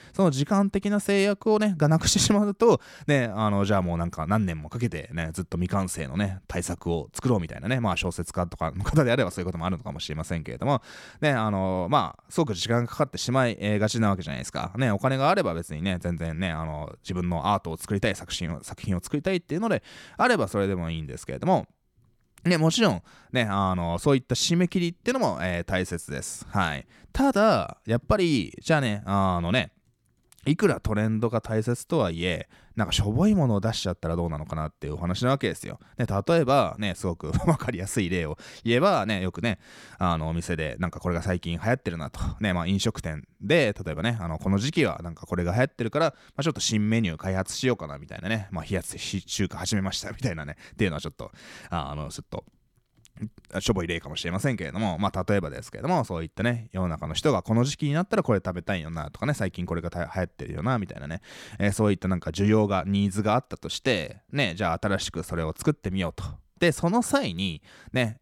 その時間的な制約をね、がなくしてしまうと、ね、あの、じゃあもうなんか何年もかけてね、ずっと未完成のね、対策を作ろうみたいなね、まあ小説家とかの方であればそういうこともあるのかもしれませんけれども、ね、あのー、まあ、すごく時間がかかってしまい、えー、がちなわけじゃないですか。ね、お金があれば別にね、全然ね、あのー、自分のアートを作りたい、作品を,作,品を作りたいっていうのであればそれでもいいんですけれども、ね、もちろん、ね、あのー、そういった締め切りっていうのも、えー、大切です。はい。ただ、やっぱり、じゃあね、あのね、いくらトレンドが大切とはいえ、なんかしょぼいものを出しちゃったらどうなのかなっていうお話なわけですよ。ね、例えばね、すごくわ かりやすい例を言えばね、よくね、あのお店でなんかこれが最近流行ってるなと。ね、まあ飲食店で、例えばね、あのこの時期はなんかこれが流行ってるから、まあちょっと新メニュー開発しようかなみたいなね、まあ冷や中華始めましたみたいなね、っていうのはちょっと、あ,あの、ちょっと。しょぼい例かもしれませんけれども、まあ例えばですけれども、そういったね、世の中の人がこの時期になったらこれ食べたいよなとかね、最近これが流行ってるよな、みたいなね、えー、そういったなんか需要が、ニーズがあったとして、ね、じゃあ新しくそれを作ってみようと。で、その際に、ね